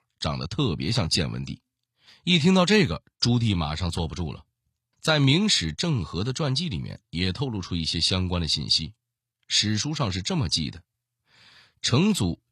长得特别像建文帝。一听到这个，朱棣马上坐不住了。在《明史》郑和的传记里面也透露出一些相关的信息，史书上是这么记的：“成祖